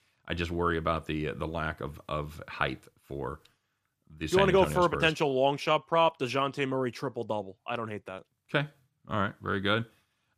I just worry about the the lack of of height for these. You want to go for Spurs. a potential long shot prop? DeJounte Murray triple double? I don't hate that. Okay. All right, very good,